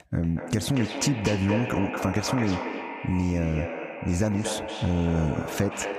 quels sont les types d'avions enfin quels sont les les euh, les annonces euh, faites